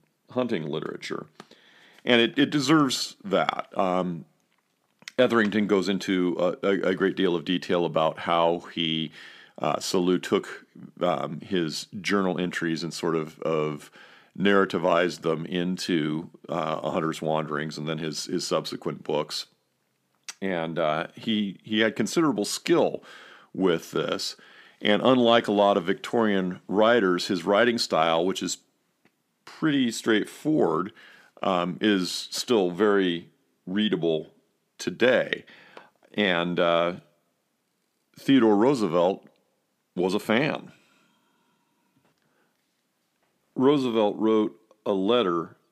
hunting literature. and it, it deserves that. Um, Etherington goes into a, a great deal of detail about how he, uh, Salou, took um, his journal entries and sort of, of narrativized them into A uh, Hunter's Wanderings and then his, his subsequent books. And uh, he, he had considerable skill with this. And unlike a lot of Victorian writers, his writing style, which is pretty straightforward, um, is still very readable. Today. And uh, Theodore Roosevelt was a fan. Roosevelt wrote a letter